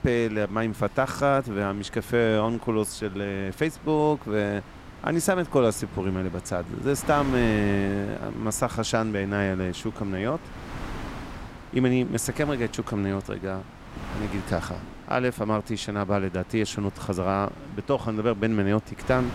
מה היא מפתחת והמשקפי אונקולוס של פייסבוק, ואני שם את כל הסיפורים האלה בצד. זה סתם אה, מסך עשן בעיניי על שוק המניות. אם אני מסכם רגע את שוק המניות, רגע, אני אגיד ככה, א', אמרתי שנה הבאה לדעתי, יש לנו את חזרה בתוך, אני מדבר בין מניות תקטן,